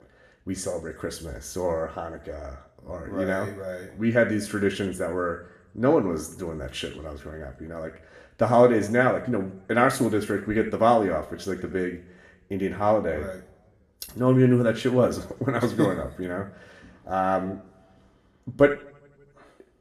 we celebrate Christmas or Hanukkah? Or right, you know, right. we had these traditions that were no one was doing that shit when I was growing up. You know, like the holidays now, like you know, in our school district, we get the Bali off, which is like the big Indian holiday. Right. No one even knew who that shit was when I was growing up. You know, um, but.